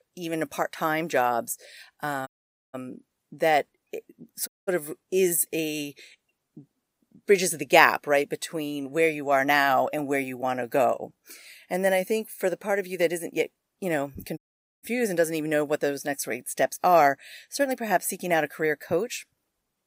even a part-time jobs um, that it sort of is a bridges of the gap right between where you are now and where you want to go and then i think for the part of you that isn't yet you know confused and doesn't even know what those next steps are certainly perhaps seeking out a career coach